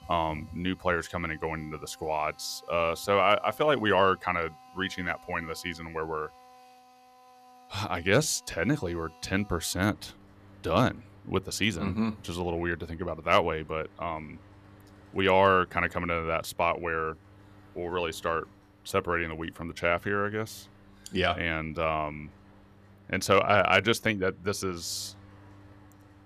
Um, New players coming and going into the squads uh so i I feel like we are kind of reaching that point in the season where we're I guess technically we're ten percent done with the season, mm-hmm. which is a little weird to think about it that way, but um we are kind of coming into that spot where we'll really start separating the wheat from the chaff here, I guess, yeah, and um and so i I just think that this is